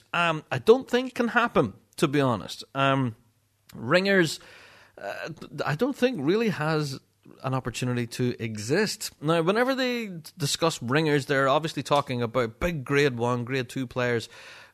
I don't think it can happen, to be honest. Um, ringers, uh, I don't think, really has an opportunity to exist. Now, whenever they discuss ringers, they're obviously talking about big grade one, grade two players